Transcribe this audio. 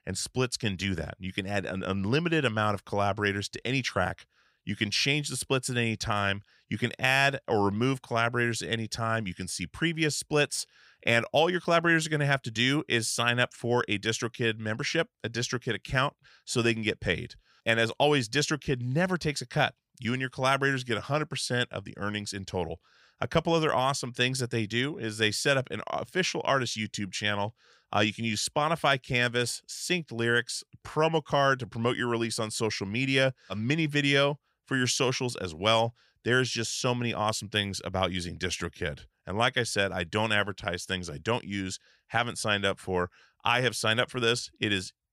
And splits can do that. You can add an unlimited amount of collaborators to any track. You can change the splits at any time. You can add or remove collaborators at any time. You can see previous splits. And all your collaborators are going to have to do is sign up for a DistroKid membership, a DistroKid account, so they can get paid. And as always, DistroKid never takes a cut. You and your collaborators get 100% of the earnings in total. A couple other awesome things that they do is they set up an official artist YouTube channel. Uh, you can use Spotify Canvas, synced lyrics, promo card to promote your release on social media, a mini video for your socials as well. There's just so many awesome things about using DistroKid. And like I said, I don't advertise things I don't use, haven't signed up for. I have signed up for this. It is